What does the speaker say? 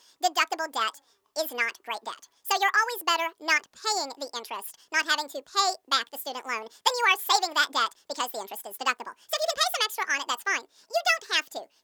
deductible debt is not great debt. So, you're always better not paying the interest, not having to pay back the student loan, than you are saving that debt because the interest is deductible. So, if you can pay some extra on it, that's fine. You don't have to.